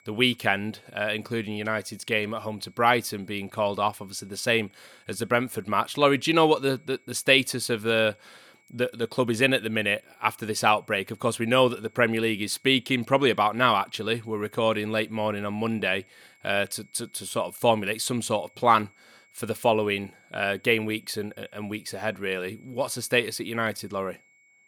the weekend, uh, including United's game at home to Brighton being called off. Obviously, the same as the Brentford match. Laurie, do you know what the the, the status of the? Uh, the, the club is in at the minute after this outbreak. Of course, we know that the Premier League is speaking. Probably about now, actually, we're recording late morning on Monday uh, to, to to sort of formulate some sort of plan for the following uh, game weeks and, and weeks ahead. Really, what's the status at United,